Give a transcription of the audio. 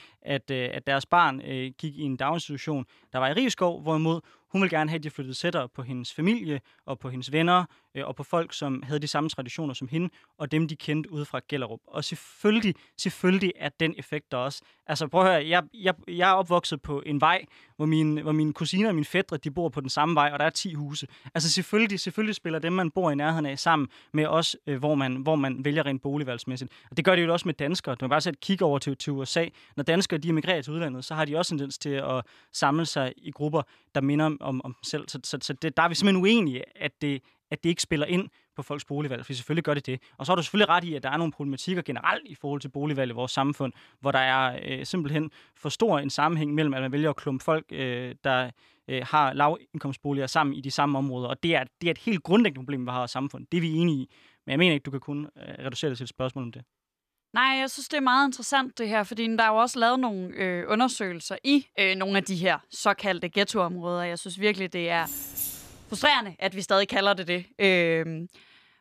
at, at deres barn gik i en daginstitution, der var i Rigskov, hvorimod hun ville gerne have, at de flyttede sætter på hendes familie og på hendes venner og på folk, som havde de samme traditioner som hende og dem, de kendte ude fra Gellerup. Og selvfølgelig, selvfølgelig er den effekt der også. Altså prøv at høre, jeg, jeg, jeg er opvokset på en vej, hvor mine, hvor mine kusiner og mine fædre, de bor på den samme vej, og der er ti huse. Altså selvfølgelig, selvfølgelig spiller dem, man bor i nærheden af, sammen med os, hvor man hvor man vælger rent boligvalgsmæssigt. Og det gør de jo også med danskere. Du kan bare sætte kig over til, til, USA. Når danskere de emigrerer til udlandet, så har de også tendens til at samle sig i grupper, der minder om, om dem selv. Så, så, så det, der er vi simpelthen uenige, at det, at det ikke spiller ind på folks boligvalg, for selvfølgelig gør det det. Og så er du selvfølgelig ret i, at der er nogle problematikker generelt i forhold til boligvalg i vores samfund, hvor der er øh, simpelthen for stor en sammenhæng mellem, at man vælger at klumpe folk, øh, der øh, har lavindkomstboliger sammen i de samme områder. Og det er, det er et helt grundlæggende problem, vi har i samfundet. Det er vi enige i. Men jeg mener ikke, du kan kun øh, reducere det til et spørgsmål om det. Nej, jeg synes det er meget interessant det her, fordi der er jo også lavet nogle øh, undersøgelser i øh, nogle af de her såkaldte ghettoområder. Jeg synes virkelig det er frustrerende, at vi stadig kalder det det. Øhm